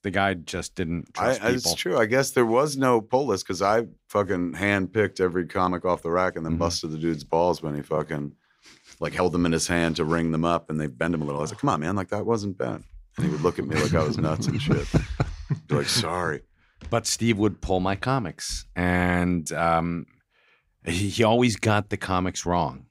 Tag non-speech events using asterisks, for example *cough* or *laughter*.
the guy just didn't. trust I, I, people. It's true. I guess there was no pull list because I fucking hand picked every comic off the rack and then mm-hmm. busted the dude's balls when he fucking like held them in his hand to ring them up and they bend them a little. I was like, "Come on, man! Like that wasn't bent." And he would look at me like I was nuts and shit. *laughs* like, sorry. But Steve would pull my comics. And um he, he always got the comics wrong.